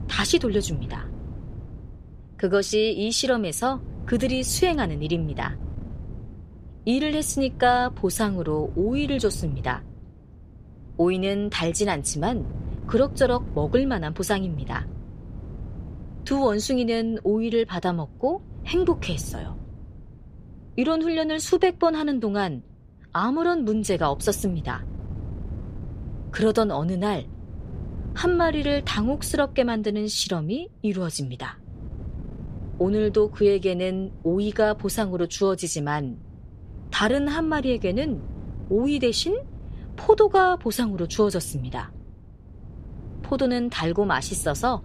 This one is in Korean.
다시 돌려줍니다. 그것이 이 실험에서 그들이 수행하는 일입니다. 일을 했으니까 보상으로 오이를 줬습니다. 오이는 달진 않지만 그럭저럭 먹을만한 보상입니다. 두 원숭이는 오이를 받아먹고 행복해 했어요. 이런 훈련을 수백 번 하는 동안 아무런 문제가 없었습니다. 그러던 어느 날, 한 마리를 당혹스럽게 만드는 실험이 이루어집니다. 오늘도 그에게는 오이가 보상으로 주어지지만 다른 한 마리에게는 오이 대신 포도가 보상으로 주어졌습니다. 포도는 달고 맛있어서